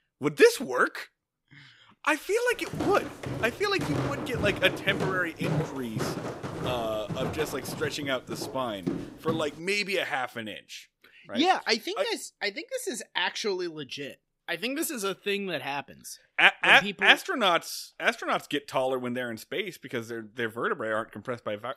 would this work i feel like it would i feel like you would get like a temporary increase uh, of just like stretching out the spine for like maybe a half an inch right? yeah I think, I, this, I think this is actually legit I think this is a thing that happens. A- people... a- astronauts astronauts get taller when they're in space because their their vertebrae aren't compressed by